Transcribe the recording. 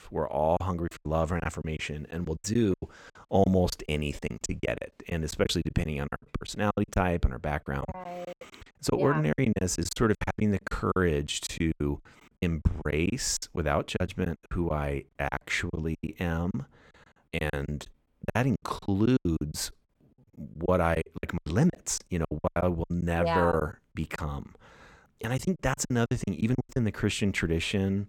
We're all hungry for love and affirmation, and we'll do almost anything to get it. And especially depending on our personality type and our background. Right. So, yeah. ordinariness is sort of having the courage to embrace without judgment who I actually am. And that includes what I like my limits, you know, what I will never yeah. become. And I think that's another thing, even within the Christian tradition,